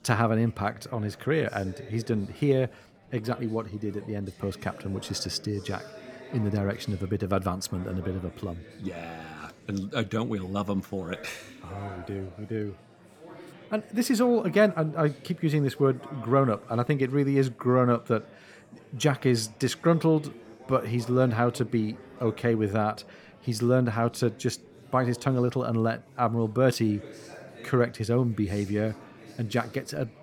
to have an impact on his career. And he's done here exactly what he did at the end of Post Captain, which is to steer Jack in the direction of a bit of advancement and a bit of a plum. Yeah. And don't we love him for it? Oh, we do. We do. And this is all again and I keep using this word grown up and I think it really is grown up that Jack is disgruntled, but he's learned how to be okay with that. He's learned how to just bite his tongue a little and let Admiral Bertie correct his own behaviour, and Jack gets a,